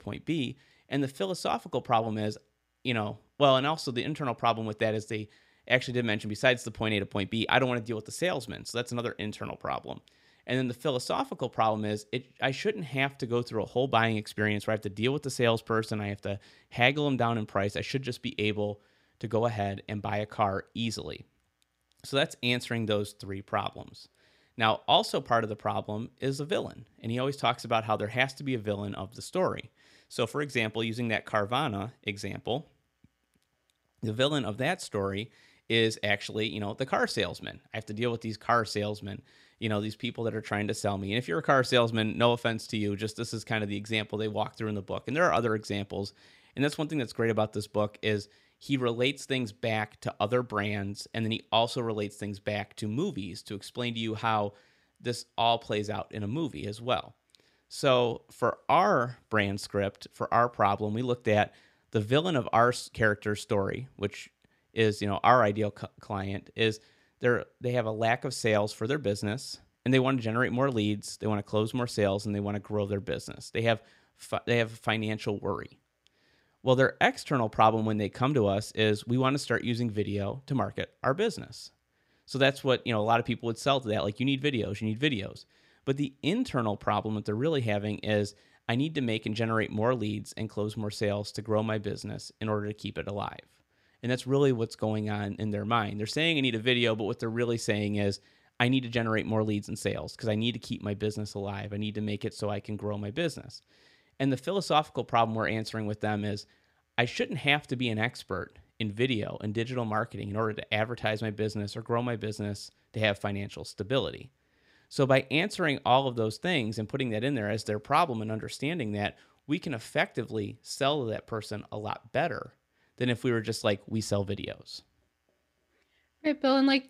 point B. And the philosophical problem is, you know, well, and also the internal problem with that is they actually did mention besides the point A to point B, I don't want to deal with the salesman. So that's another internal problem. And then the philosophical problem is, it, I shouldn't have to go through a whole buying experience where I have to deal with the salesperson, I have to haggle them down in price. I should just be able to go ahead and buy a car easily. So that's answering those three problems. Now, also part of the problem is a villain. And he always talks about how there has to be a villain of the story. So for example, using that Carvana example, the villain of that story is actually, you know, the car salesman. I have to deal with these car salesmen, you know, these people that are trying to sell me. And if you're a car salesman, no offense to you. just this is kind of the example they walk through in the book. And there are other examples. And that's one thing that's great about this book is he relates things back to other brands, and then he also relates things back to movies to explain to you how this all plays out in a movie as well so for our brand script for our problem we looked at the villain of our character story which is you know our ideal co- client is they're they have a lack of sales for their business and they want to generate more leads they want to close more sales and they want to grow their business they have fi- they have financial worry well their external problem when they come to us is we want to start using video to market our business so that's what you know a lot of people would sell to that like you need videos you need videos but the internal problem that they're really having is I need to make and generate more leads and close more sales to grow my business in order to keep it alive. And that's really what's going on in their mind. They're saying I need a video, but what they're really saying is I need to generate more leads and sales because I need to keep my business alive. I need to make it so I can grow my business. And the philosophical problem we're answering with them is I shouldn't have to be an expert in video and digital marketing in order to advertise my business or grow my business to have financial stability so by answering all of those things and putting that in there as their problem and understanding that we can effectively sell to that person a lot better than if we were just like we sell videos all right bill and like